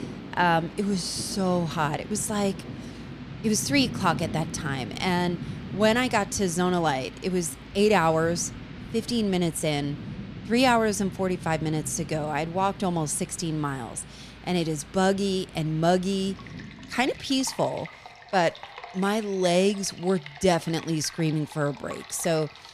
um, it was so hot. It was like, it was three o'clock at that time. And when I got to Zonalite, it was eight hours fifteen minutes in. Three hours and forty-five minutes to go. I'd walked almost sixteen miles, and it is buggy and muggy, kind of peaceful, but my legs were definitely screaming for a break. So